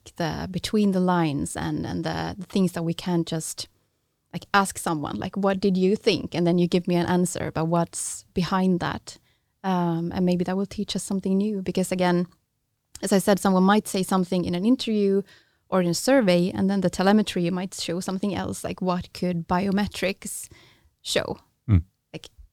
the between the lines, and and the, the things that we can't just. Like ask someone, like, what did you think? And then you give me an answer about what's behind that. Um, and maybe that will teach us something new because again, as I said, someone might say something in an interview or in a survey, and then the telemetry might show something else. Like what could biometrics show mm. like